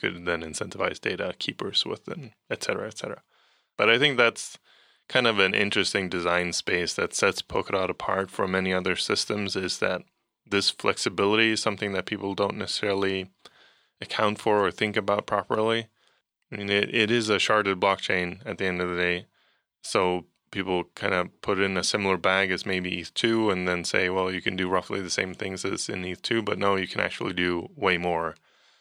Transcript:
then incentivize data keepers with and et cetera, et cetera. But I think that's kind of an interesting design space that sets Polkadot apart from many other systems is that this flexibility is something that people don't necessarily account for or think about properly. I mean it, it is a sharded blockchain at the end of the day. So People kind of put in a similar bag as maybe ETH2 and then say, well, you can do roughly the same things as in ETH2, but no, you can actually do way more.